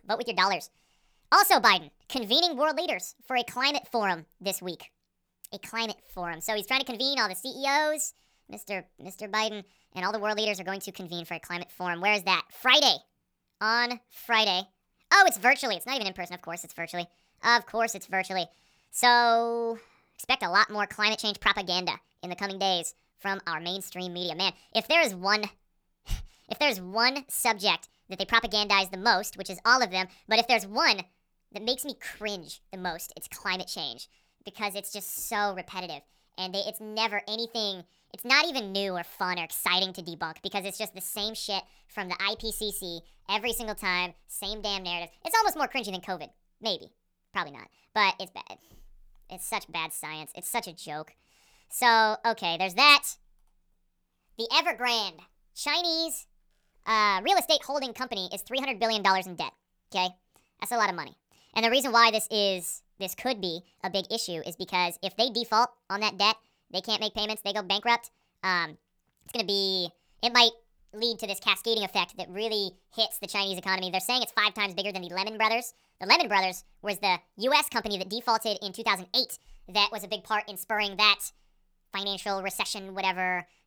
Vote with your dollars. Also, Biden, convening world leaders for a climate forum this week. A climate forum forum. So he's trying to convene all the CEOs, Mr. Mr. Biden and all the world leaders are going to convene for a climate forum. Where is that? Friday. On Friday. Oh, it's virtually. It's not even in person, of course. It's virtually. Of course it's virtually. So expect a lot more climate change propaganda in the coming days from our mainstream media. Man, if there is one if there's one subject that they propagandize the most, which is all of them, but if there's one that makes me cringe the most, it's climate change, because it's just so repetitive, and they—it's never anything. It's not even new or fun or exciting to debunk, because it's just the same shit from the IPCC every single time. Same damn narratives. It's almost more cringy than COVID maybe probably not but it's bad it's such bad science it's such a joke so okay there's that the evergrand chinese uh real estate holding company is $300 billion in debt okay that's a lot of money and the reason why this is this could be a big issue is because if they default on that debt they can't make payments. They go bankrupt. Um, it's going to be, it might lead to this cascading effect that really hits the Chinese economy. They're saying it's five times bigger than the Lemon Brothers. The Lemon Brothers was the U.S. company that defaulted in 2008, that was a big part in spurring that financial recession, whatever.